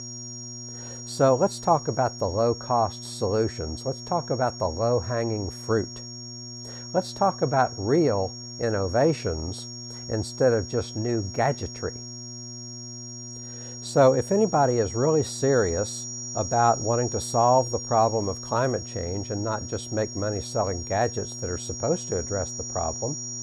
So let's talk about the low cost solutions. Let's talk about the low hanging fruit. Let's talk about real innovations instead of just new gadgetry. So if anybody is really serious, about wanting to solve the problem of climate change and not just make money selling gadgets that are supposed to address the problem,